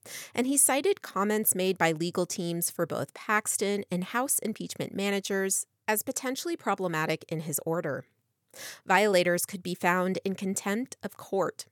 And he cited comments made by legal teams for both Paxton and House impeachment managers as potentially problematic in his order. Violators could be found in contempt of court